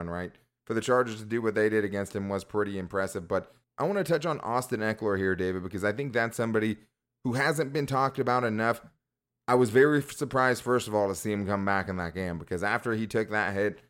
right? For the Chargers to do what they did against him was pretty impressive. But I want to touch on Austin Eckler here, David, because I think that's somebody who hasn't been talked about enough. I was very surprised, first of all, to see him come back in that game, because after he took that hit,